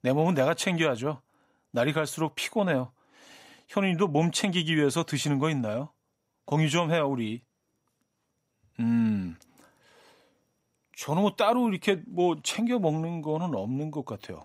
내 몸은 내가 챙겨야죠. 날이 갈수록 피곤해요. 현우님도 몸 챙기기 위해서 드시는 거 있나요? 공유 좀 해요, 우리. 음... 저는 뭐 따로 이렇게 뭐 챙겨 먹는 거는 없는 것 같아요. 예,